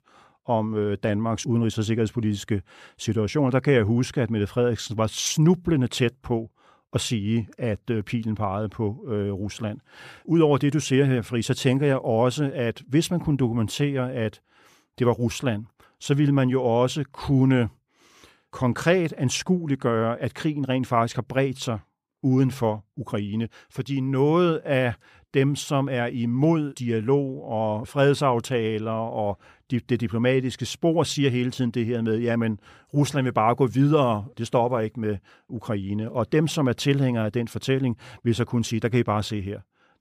om Danmarks udenrigs- og sikkerhedspolitiske situation. Der kan jeg huske, at Mette Frederiksen var snublende tæt på at sige, at pilen pegede på Rusland. Udover det, du ser her, Fri, så tænker jeg også, at hvis man kunne dokumentere, at det var Rusland, så ville man jo også kunne konkret anskueliggøre, at krigen rent faktisk har bredt sig uden for Ukraine. Fordi noget af dem, som er imod dialog og fredsaftaler og det de diplomatiske spor, siger hele tiden det her med, at Rusland vil bare gå videre. Det stopper ikke med Ukraine. Og dem, som er tilhængere af den fortælling, vil så kunne sige, der kan I bare se her.